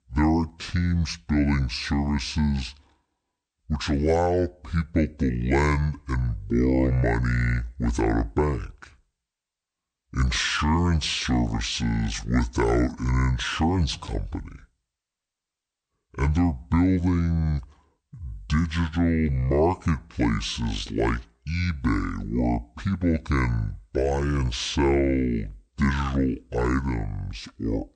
there are teams building services which allow people to lend and borrow money without a bank. Insurance services without an insurance company. And they're building digital marketplaces like eBay where people can buy and sell digital items or